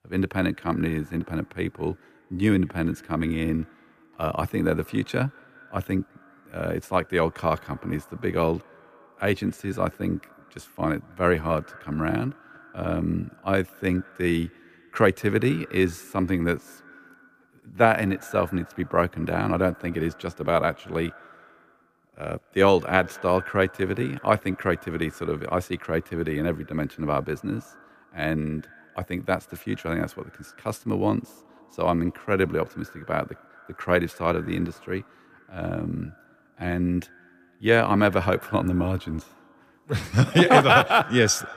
of independent companies, independent people, new independents coming in, uh, I think they're the future. I think uh, it's like the old car companies, the big old agencies, I think just find it very hard to come around. Um, I think the creativity is something that's, that in itself needs to be broken down. I don't think it is just about actually. Uh, the old ad style creativity. I think creativity sort of, I see creativity in every dimension of our business. And I think that's the future. I think that's what the customer wants. So I'm incredibly optimistic about the, the creative side of the industry. Um, and yeah, I'm ever hopeful on the margins. yes,